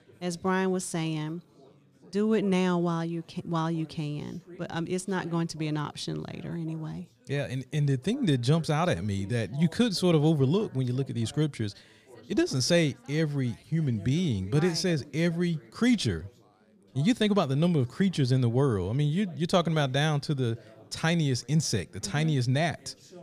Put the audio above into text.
as brian was saying do it now while you can, while you can. but um, it's not going to be an option later anyway yeah and, and the thing that jumps out at me that you could sort of overlook when you look at these scriptures it doesn't say every human being but right. it says every creature you think about the number of creatures in the world. I mean, you, you're talking about down to the tiniest insect, the tiniest mm-hmm. gnat.